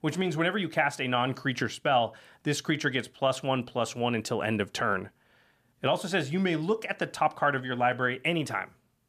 which means whenever you cast a non creature spell, this creature gets plus one plus one until end of turn. It also says you may look at the top card of your library anytime.